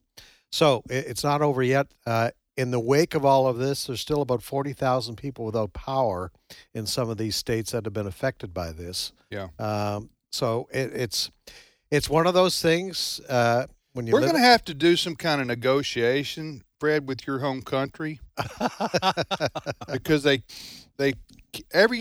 so it, it's not over yet uh in the wake of all of this, there's still about forty thousand people without power in some of these states that have been affected by this. Yeah. Um, so it, it's it's one of those things uh, when you we're going it- to have to do some kind of negotiation, Fred, with your home country because they they every